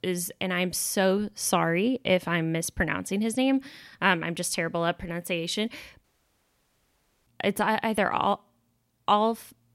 Is and I'm so sorry if I'm mispronouncing his name. Um, I'm just terrible at pronunciation. it's either Al, Al